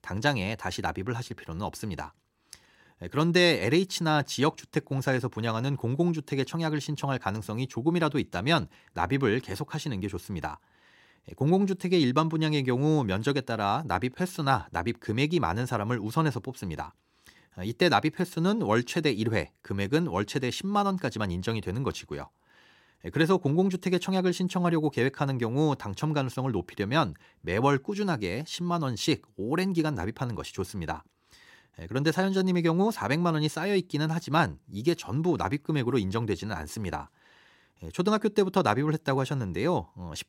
당장에 다시 납입을 하실 필요는 없습니다. 그런데 LH나 지역주택공사에서 분양하는 공공주택의 청약을 신청할 가능성이 조금이라도 있다면 납입을 계속하시는 게 좋습니다. 공공주택의 일반분양의 경우 면적에 따라 납입횟수나 납입금액이 많은 사람을 우선해서 뽑습니다. 이때 납입횟수는 월 최대 1회, 금액은 월 최대 10만원까지만 인정이 되는 것이고요. 그래서 공공주택의 청약을 신청하려고 계획하는 경우 당첨 가능성을 높이려면 매월 꾸준하게 10만원씩 오랜 기간 납입하는 것이 좋습니다. 그런데 사연자님의 경우 400만 원이 쌓여있기는 하지만 이게 전부 납입 금액으로 인정되지는 않습니다. 초등학교 때부터 납입을 했다고 하셨는데요.